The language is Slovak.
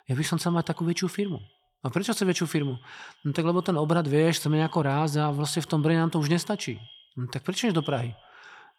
Ja by som sa mať takú väčšiu firmu. A prečo sa väčšiu firmu? No tak lebo ten obrad, vieš, chceme nejako ráz a vlastne v tom brej to už nestačí. No, tak prečo do Prahy?